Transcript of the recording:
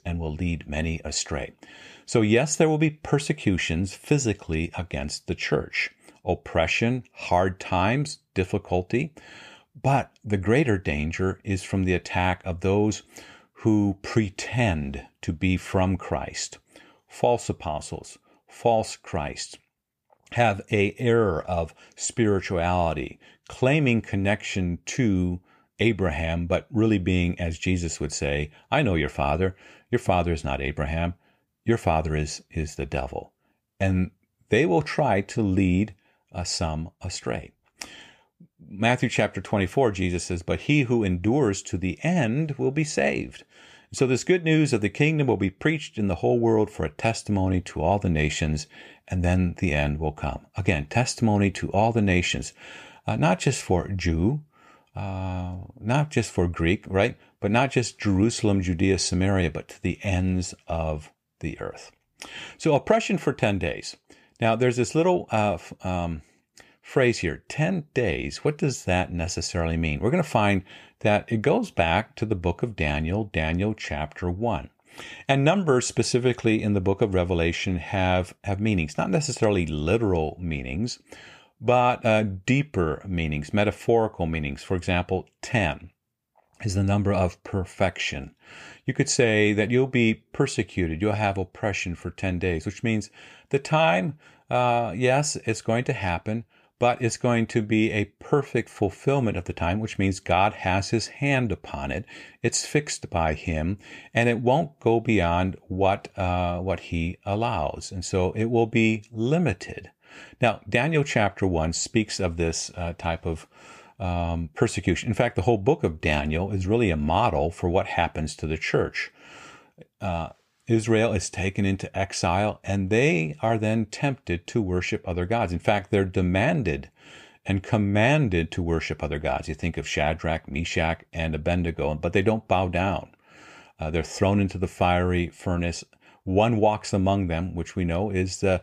and will lead many astray. So, yes, there will be persecutions physically against the church oppression, hard times, difficulty. But the greater danger is from the attack of those who pretend to be from Christ. False apostles, false Christ, have a error of spirituality, claiming connection to Abraham, but really being, as Jesus would say, I know your father. Your father is not Abraham. Your father is, is the devil. And they will try to lead uh, some astray. Matthew chapter 24 Jesus says but he who endures to the end will be saved so this good news of the kingdom will be preached in the whole world for a testimony to all the nations and then the end will come again testimony to all the nations uh, not just for jew uh, not just for greek right but not just Jerusalem Judea Samaria but to the ends of the earth so oppression for 10 days now there's this little uh um Phrase here, ten days. What does that necessarily mean? We're going to find that it goes back to the book of Daniel, Daniel chapter one, and numbers specifically in the book of Revelation have have meanings, not necessarily literal meanings, but uh, deeper meanings, metaphorical meanings. For example, ten is the number of perfection. You could say that you'll be persecuted, you'll have oppression for ten days, which means the time. Uh, yes, it's going to happen. But it's going to be a perfect fulfillment of the time, which means God has His hand upon it. It's fixed by Him, and it won't go beyond what uh, what He allows. And so, it will be limited. Now, Daniel chapter one speaks of this uh, type of um, persecution. In fact, the whole book of Daniel is really a model for what happens to the church. Uh, Israel is taken into exile and they are then tempted to worship other gods. In fact, they're demanded and commanded to worship other gods. You think of Shadrach, Meshach, and Abednego, but they don't bow down. Uh, they're thrown into the fiery furnace. One walks among them, which we know is the,